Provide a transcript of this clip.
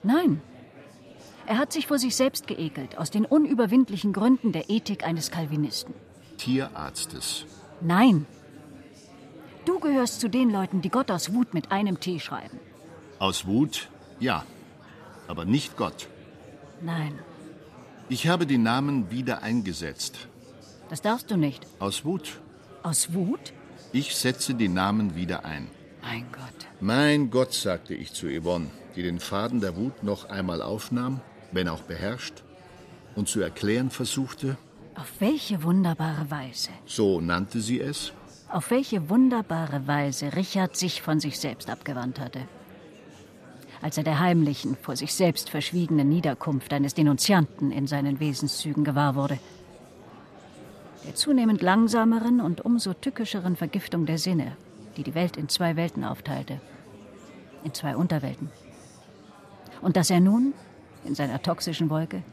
Nein. Er hat sich vor sich selbst geekelt, aus den unüberwindlichen Gründen der Ethik eines Calvinisten. Tierarztes. Nein. Du gehörst zu den Leuten, die Gott aus Wut mit einem T schreiben. Aus Wut? Ja. Aber nicht Gott. Nein. Ich habe die Namen wieder eingesetzt. Das darfst du nicht. Aus Wut. Aus Wut? Ich setze die Namen wieder ein mein gott mein gott sagte ich zu yvonne die den faden der wut noch einmal aufnahm wenn auch beherrscht und zu erklären versuchte auf welche wunderbare weise so nannte sie es auf welche wunderbare weise richard sich von sich selbst abgewandt hatte als er der heimlichen vor sich selbst verschwiegenen niederkunft eines denunzianten in seinen wesenszügen gewahr wurde der zunehmend langsameren und um so tückischeren vergiftung der sinne die die Welt in zwei Welten aufteilte, in zwei Unterwelten. Und dass er nun in seiner toxischen Wolke